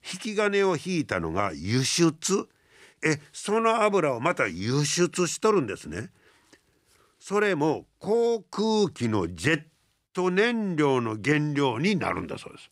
引き金を引いたのが輸出えその油をまた輸出しとるんですね。それも航空機のジェット燃料の原料になるんだそうです